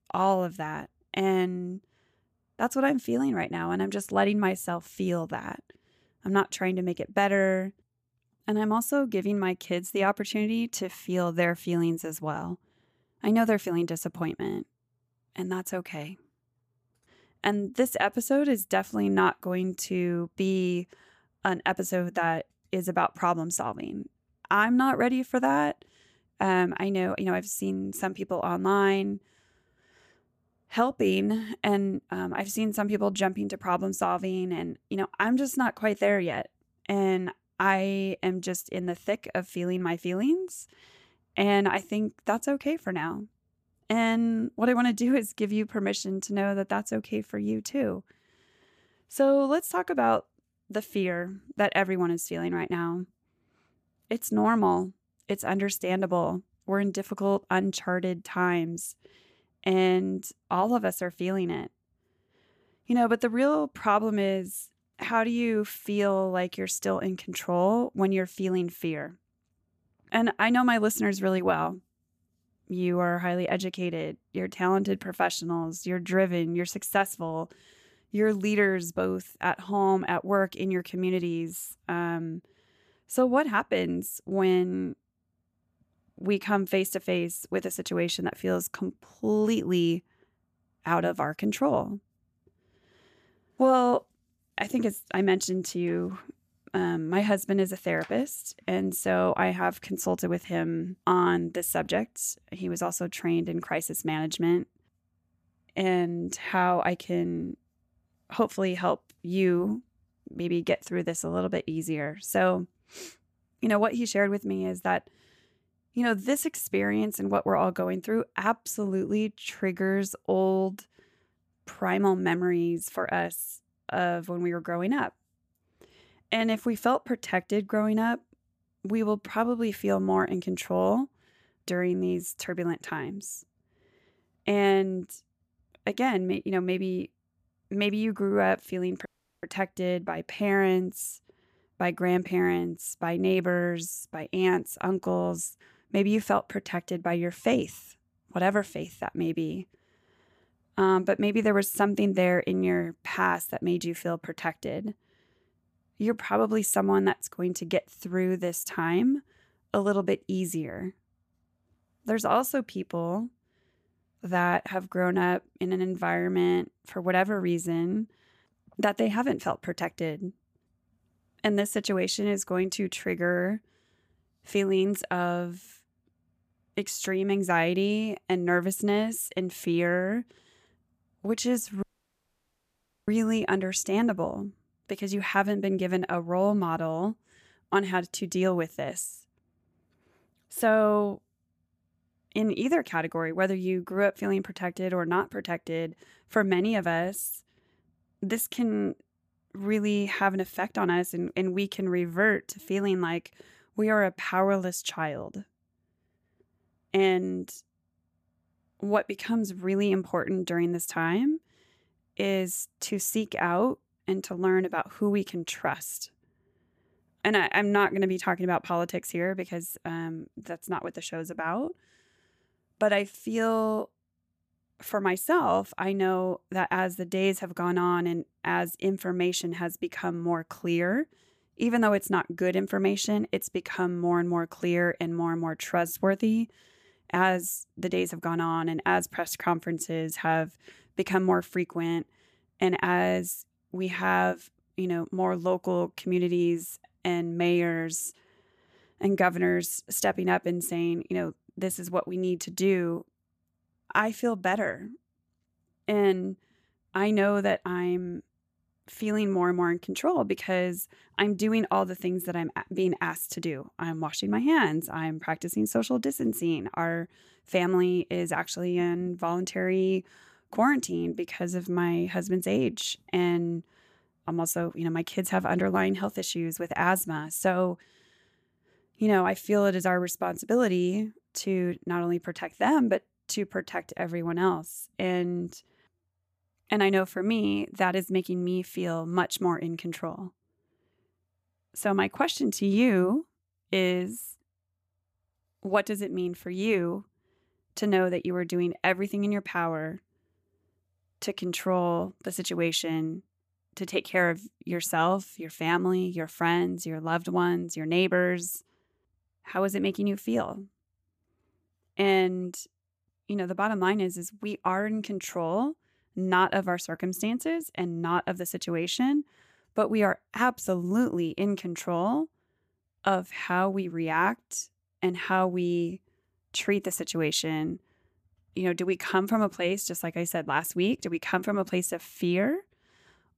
all of that. And that's what I'm feeling right now. And I'm just letting myself feel that. I'm not trying to make it better and i'm also giving my kids the opportunity to feel their feelings as well i know they're feeling disappointment and that's okay and this episode is definitely not going to be an episode that is about problem solving i'm not ready for that um, i know you know i've seen some people online helping and um, i've seen some people jumping to problem solving and you know i'm just not quite there yet and I am just in the thick of feeling my feelings, and I think that's okay for now. And what I wanna do is give you permission to know that that's okay for you too. So let's talk about the fear that everyone is feeling right now. It's normal, it's understandable. We're in difficult, uncharted times, and all of us are feeling it. You know, but the real problem is. How do you feel like you're still in control when you're feeling fear? And I know my listeners really well. You are highly educated, you're talented professionals, you're driven, you're successful, you're leaders both at home, at work, in your communities. Um, so, what happens when we come face to face with a situation that feels completely out of our control? Well, I think as I mentioned to you, um, my husband is a therapist. And so I have consulted with him on this subject. He was also trained in crisis management and how I can hopefully help you maybe get through this a little bit easier. So, you know, what he shared with me is that, you know, this experience and what we're all going through absolutely triggers old primal memories for us. Of when we were growing up. And if we felt protected growing up, we will probably feel more in control during these turbulent times. And again, may, you know, maybe maybe you grew up feeling protected by parents, by grandparents, by neighbors, by aunts, uncles. Maybe you felt protected by your faith, whatever faith that may be. Um, but maybe there was something there in your past that made you feel protected. You're probably someone that's going to get through this time a little bit easier. There's also people that have grown up in an environment for whatever reason that they haven't felt protected. And this situation is going to trigger feelings of extreme anxiety and nervousness and fear. Which is really understandable because you haven't been given a role model on how to deal with this. So, in either category, whether you grew up feeling protected or not protected, for many of us, this can really have an effect on us and, and we can revert to feeling like we are a powerless child. And what becomes really important during this time is to seek out and to learn about who we can trust and I, i'm not going to be talking about politics here because um, that's not what the show's about but i feel for myself i know that as the days have gone on and as information has become more clear even though it's not good information it's become more and more clear and more and more trustworthy as the days have gone on and as press conferences have become more frequent and as we have you know more local communities and mayors and governors stepping up and saying you know this is what we need to do i feel better and i know that i'm Feeling more and more in control because I'm doing all the things that I'm being asked to do. I'm washing my hands, I'm practicing social distancing. Our family is actually in voluntary quarantine because of my husband's age. And I'm also, you know, my kids have underlying health issues with asthma. So, you know, I feel it is our responsibility to not only protect them, but to protect everyone else. And and i know for me that is making me feel much more in control so my question to you is what does it mean for you to know that you are doing everything in your power to control the situation to take care of yourself your family your friends your loved ones your neighbors how is it making you feel and you know the bottom line is is we are in control not of our circumstances and not of the situation, but we are absolutely in control of how we react and how we treat the situation. You know, do we come from a place, just like I said last week, do we come from a place of fear